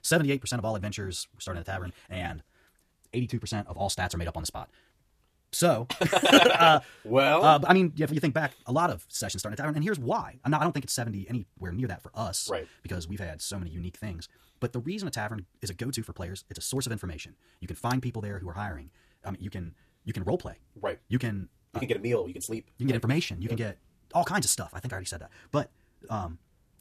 78% of all adventures start in a tavern and 82% of all stats are made up on the spot so uh, well uh, but i mean yeah, if you think back a lot of sessions starting at tavern, and here's why. I'm not. I don't think it's seventy anywhere near that for us, right? Because we've had so many unique things. But the reason a tavern is a go to for players, it's a source of information. You can find people there who are hiring. I mean, you can you can role play, right? You can uh, you can get a meal. You can sleep. You can like, get information. You yeah. can get all kinds of stuff. I think I already said that, but um